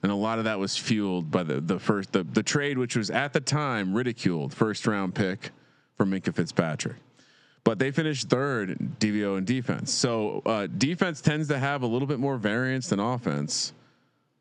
and a lot of that was fueled by the the first the, the trade, which was at the time ridiculed first round pick for Minka Fitzpatrick. But they finished third, DVO and defense. So uh, defense tends to have a little bit more variance than offense.